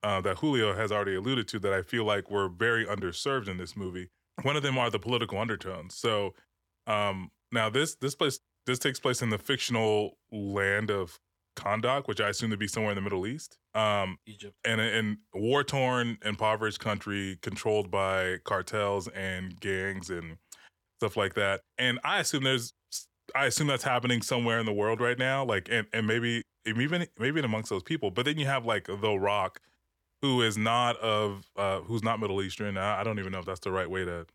that julio has already alluded to that i feel like were very underserved in this movie one of them are the political undertones so um, now this this place this takes place in the fictional land of Condoq, which I assume to be somewhere in the Middle East, Um Egypt. and in war-torn, impoverished country controlled by cartels and gangs and stuff like that, and I assume there's, I assume that's happening somewhere in the world right now, like, and and maybe even maybe amongst those people, but then you have like The Rock, who is not of, uh who's not Middle Eastern. I don't even know if that's the right way to